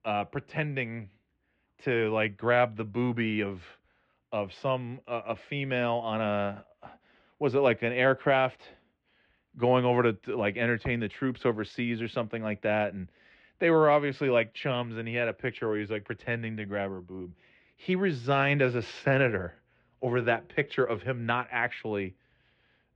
uh, pretending to like grab the booby of of some uh, a female on a was it like an aircraft going over to, to like entertain the troops overseas or something like that and they were obviously like chums and he had a picture where he was like pretending to grab her boob he resigned as a senator over that picture of him not actually